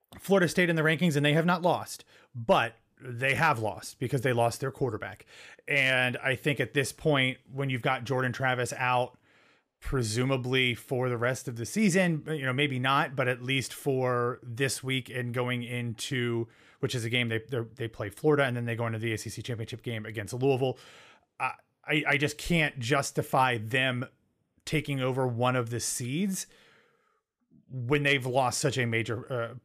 florida state in the rankings and they have not lost but they have lost because they lost their quarterback and i think at this point when you've got jordan travis out Presumably for the rest of the season, you know, maybe not, but at least for this week and going into which is a game they they play Florida and then they go into the ACC championship game against Louisville. Uh, I I just can't justify them taking over one of the seeds when they've lost such a major